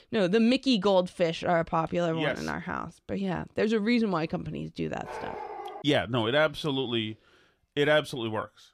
No, the Mickey Goldfish are a popular one yes. in our house. But yeah, there's a reason why companies do that stuff. Yeah, no, it absolutely it absolutely works.